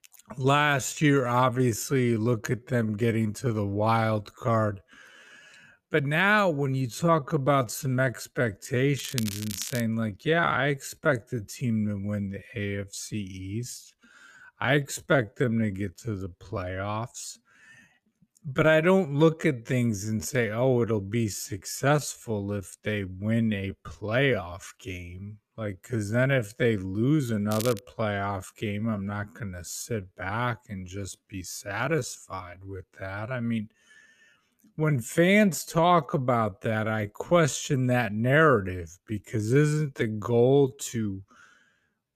last year obviously look at them getting to the wild card but now when you talk about some expectations and saying like yeah I expect the team to win the AFC East, I expect them to get to the playoffs. But I don't look at things and say oh it'll be successful if they win a playoff game, like cuz then if they lose another playoff game, I'm not going to sit back and just be satisfied with that. I mean, when fans talk about that, I question that narrative because isn't the goal to